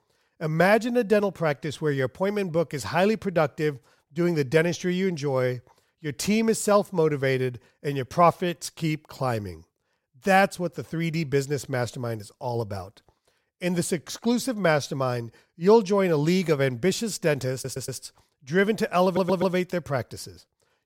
Imagine a dental practice where your appointment book is highly productive, doing the dentistry you enjoy, your team is self motivated, and your profits keep climbing. That's what the 3D Business Mastermind is all about. In this exclusive mastermind, you'll join a league of ambitious dentists driven to elevate their practices.